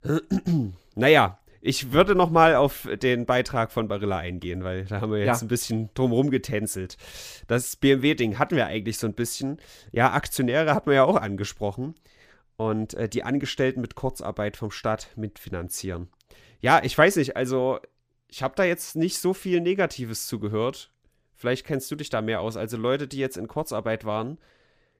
naja, ich würde noch mal auf den Beitrag von Barilla eingehen, weil da haben wir jetzt ja. ein bisschen drumherum getänzelt. Das BMW-Ding hatten wir eigentlich so ein bisschen. Ja, Aktionäre hat man ja auch angesprochen. Und äh, die Angestellten mit Kurzarbeit vom Staat mitfinanzieren. Ja, ich weiß nicht, also ich habe da jetzt nicht so viel Negatives zugehört. Vielleicht kennst du dich da mehr aus. Also, Leute, die jetzt in Kurzarbeit waren,